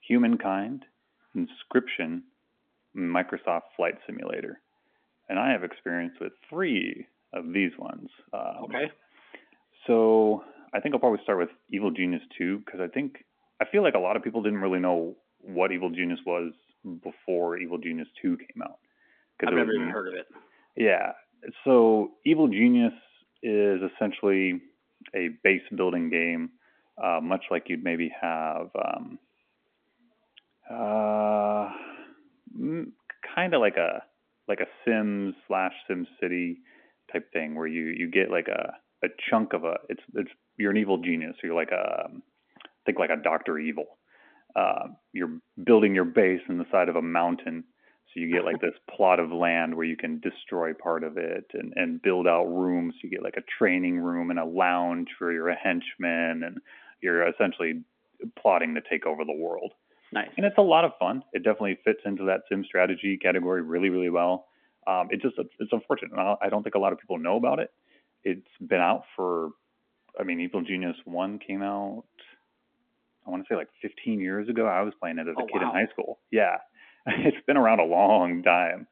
Humankind, Inscription, Microsoft Flight Simulator. And I have experience with three of these ones. Um, okay. So I think I'll probably start with Evil Genius 2, because I think, I feel like a lot of people didn't really know what Evil Genius was before Evil Genius 2 came out. I've was, never even heard of it. Yeah. So Evil Genius is essentially a base building game, uh, much like you'd maybe have um, uh, kind of like a, like a sims slash sims city type thing where you you get like a, a chunk of a it's, it's you're an evil genius so you're like a think like a doctor evil uh, you're building your base in the side of a mountain so you get like this plot of land where you can destroy part of it and, and build out rooms you get like a training room and a lounge for your henchman and you're essentially plotting to take over the world nice and it's a lot of fun it definitely fits into that sim strategy category really really well um it just it's unfortunate i don't think a lot of people know about it it's been out for i mean evil genius one came out i want to say like 15 years ago i was playing it as a oh, kid wow. in high school yeah it's been around a long time